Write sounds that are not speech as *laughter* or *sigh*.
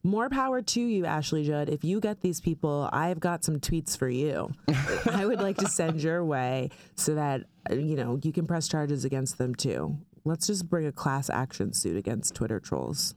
more power to you, Ashley Judd. If you get these people, I've got some tweets for you. *laughs* I would like to send your way so that you know you can press charges against them too. Let's just bring a class action suit against Twitter trolls.